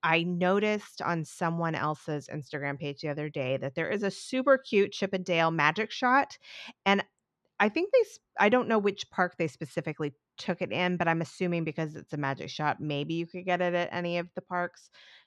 I noticed on someone else's Instagram page the other day that there is a super cute Chip and Dale magic shot. And I think they I sp- I don't know which park they specifically took it in, but I'm assuming because it's a magic shot, maybe you could get it at any of the parks.